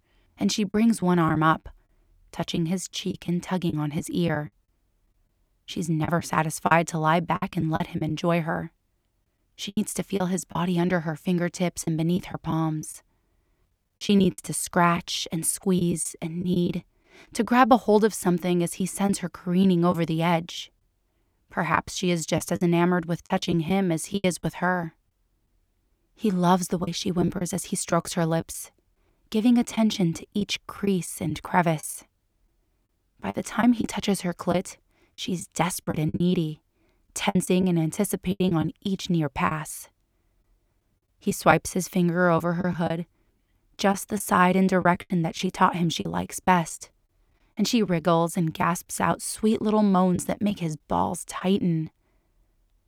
and she brings one arm up, touching his cheek and tugging on his ear. She's never satisfied to lie back and let him enjoy her. She needs to feel his body under her fingertips and beneath her palms. She needs to scratch and squeeze and knead to grab a hold of something as he sends her careening over the edge. Perhaps she is just as enamored with touching him as he is with her. He loves the way she whimpers as he strokes her lips, giving attention to each crease and crevice. By the time he touches her clit, she's desperate and needy, tensing and anticipating on each near pass. He swipes his finger over her hood, just the side and direction that she taught him she likes best, and she wriggles and gasps out sweet little moans that make his balls tighten.